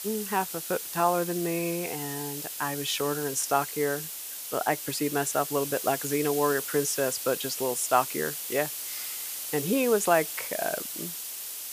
half a foot taller than me, and I was shorter and stockier. I perceived myself a little bit like Xena Warrior Princess, but just a little stockier. Yeah. And he was like uh,